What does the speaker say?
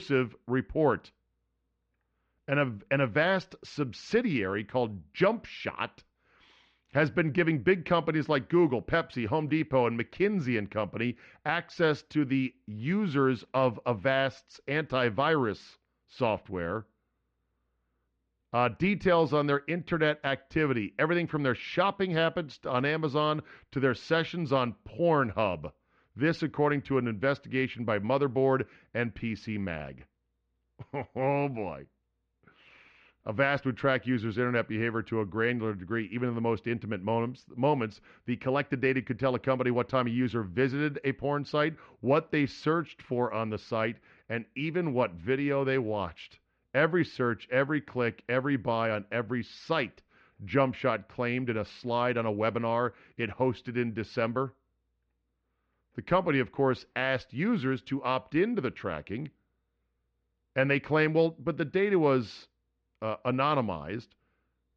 report and a, and a vast subsidiary called jumpshot has been giving big companies like Google, Pepsi, Home Depot, and McKinsey and Company access to the users of Avast's antivirus software. Uh, details on their internet activity, everything from their shopping habits on Amazon to their sessions on Pornhub. This, according to an investigation by Motherboard and PC Mag. Oh, boy vast would track users' internet behavior to a granular degree even in the most intimate moments. the collected data could tell a company what time a user visited a porn site, what they searched for on the site, and even what video they watched. every search, every click, every buy on every site, jumpshot claimed in a slide on a webinar it hosted in december. the company, of course, asked users to opt into the tracking. and they claimed, well, but the data was. Uh, anonymized,